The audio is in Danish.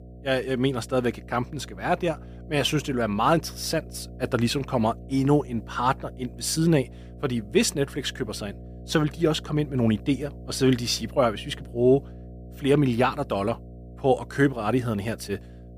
Jeg, jeg mener stadigvæk, at kampen skal være der, men jeg synes, det vil være meget interessant, at der ligesom kommer endnu en partner ind ved siden af, fordi hvis Netflix køber sig ind, så vil de også komme ind med nogle idéer, og så vil de sige, prøv at hvis vi skal bruge flere milliarder dollar på at købe rettighederne hertil,